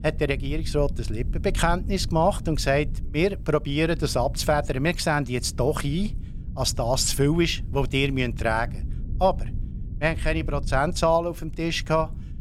hat der Regierungsrat das Lippenbekenntnis gemacht und gesagt, wir probieren, das abzufedern. Wir sahen jetzt doch ein, als das zu viel ist, was wir trägen müssen. Aber wir keine Prozentzahlen auf dem Tisch.